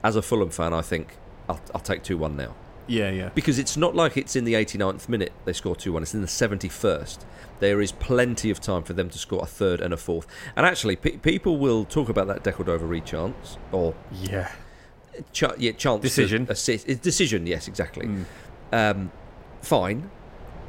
as a fulham fan i think i'll, I'll take two one now yeah, yeah. Because it's not like it's in the 89th minute they score two one. It's in the seventy first. There is plenty of time for them to score a third and a fourth. And actually, pe- people will talk about that deck rechance chance or yeah, ch- yeah, chance decision decision. Yes, exactly. Mm. Um, fine,